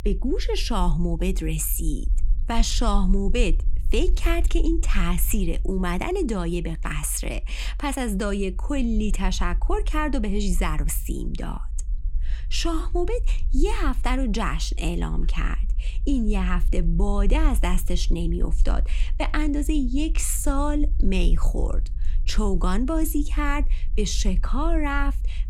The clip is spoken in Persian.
به گوش شاه موبت رسید و شاه موبت فکر کرد که این تاثیر اومدن دایه به قصره پس از دایه کلی تشکر کرد و بهش زر و سیم داد شاه موبت یه هفته رو جشن اعلام کرد این یه هفته باده از دستش نمیافتاد. به اندازه یک سال می خورد چوگان بازی کرد به شکار رفت